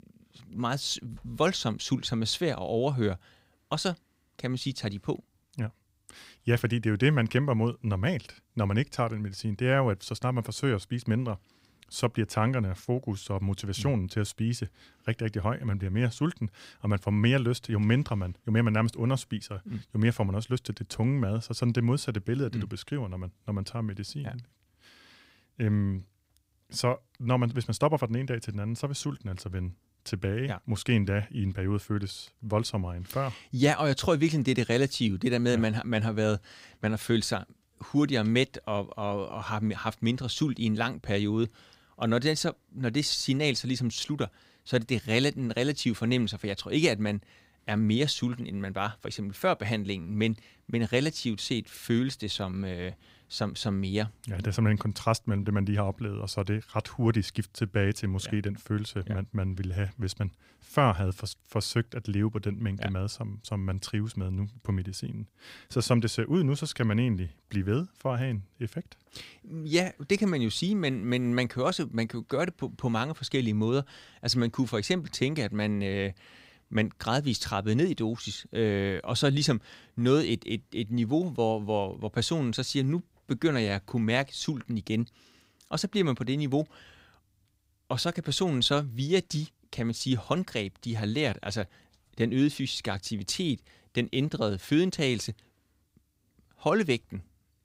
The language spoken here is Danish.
meget s- voldsom sult, som er svær at overhøre. Og så, kan man sige, tager de på. Ja. ja, fordi det er jo det, man kæmper mod normalt, når man ikke tager den medicin. Det er jo, at så snart man forsøger at spise mindre, så bliver tankerne, fokus og motivationen mm. til at spise rigtig, rigtig høj, at man bliver mere sulten, og man får mere lyst, jo mindre man, jo mere man nærmest underspiser, mm. jo mere får man også lyst til det tunge mad. Så sådan det modsatte billede af mm. det, du beskriver, når man, når man tager medicin. Ja. Øhm, så når man hvis man stopper fra den ene dag til den anden så vil sulten altså vende tilbage, ja. måske endda i en periode føles voldsommere end før. Ja, og jeg tror virkelig det er det relative, det der med ja. at man har, man har været, man har følt sig hurtigere med og, og og har haft mindre sult i en lang periode. Og når det så, når det signal så ligesom slutter, så er det det relativ fornemmelse for jeg tror ikke at man er mere sulten end man var for eksempel før behandlingen, men men relativt set føles det som øh, som, som mere. Ja, det er simpelthen en kontrast mellem det, man lige har oplevet, og så er det ret hurtigt skift tilbage til måske ja. den følelse, ja. man, man ville have, hvis man før havde forsøgt at leve på den mængde ja. mad, som, som man trives med nu på medicinen. Så som det ser ud nu, så skal man egentlig blive ved for at have en effekt? Ja, det kan man jo sige, men, men man kan jo gøre det på, på mange forskellige måder. Altså man kunne for eksempel tænke, at man, øh, man gradvist trappede ned i dosis, øh, og så ligesom nåede et, et, et niveau, hvor, hvor, hvor personen så siger, nu begynder jeg at kunne mærke sulten igen. Og så bliver man på det niveau. Og så kan personen så via de, kan man sige, håndgreb, de har lært, altså den øgede fysiske aktivitet, den ændrede fødentagelse, holde vægten